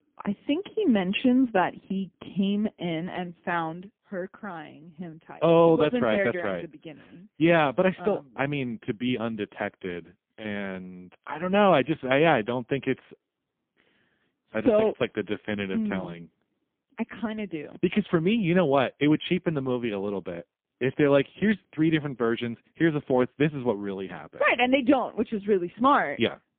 I think he mentions that he came in and found her crying, him tied. Oh, he that's wasn't right. There that's right. The beginning. Yeah, but I still, um, I mean, to be undetected, and I don't know. I just, I, yeah, I don't think it's. I so, don't think it's like the definitive mm, telling. I kind of do because for me, you know what? It would cheapen the movie a little bit. If they're like, here's three different versions, here's a fourth, this is what really happened. Right, and they don't, which is really smart. Yeah.